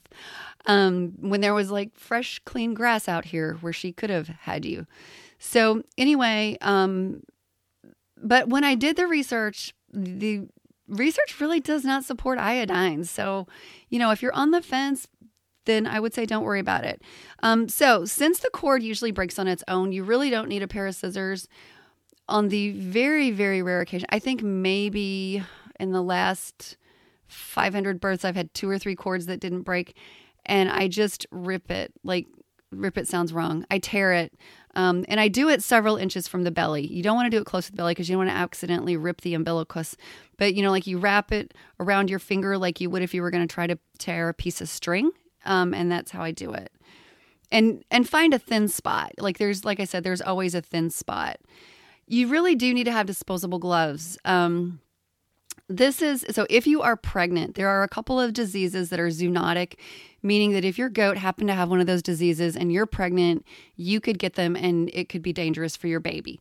um when there was like fresh clean grass out here where she could have had you so anyway um but when i did the research the research really does not support iodine so you know if you're on the fence then i would say don't worry about it um so since the cord usually breaks on its own you really don't need a pair of scissors on the very very rare occasion i think maybe in the last 500 births i've had two or three cords that didn't break and i just rip it like rip it sounds wrong i tear it um and i do it several inches from the belly. You don't want to do it close to the belly because you don't want to accidentally rip the umbilicus. But you know like you wrap it around your finger like you would if you were going to try to tear a piece of string. Um, and that's how i do it. And and find a thin spot. Like there's like i said there's always a thin spot. You really do need to have disposable gloves. Um this is so if you are pregnant, there are a couple of diseases that are zoonotic, meaning that if your goat happened to have one of those diseases and you're pregnant, you could get them and it could be dangerous for your baby.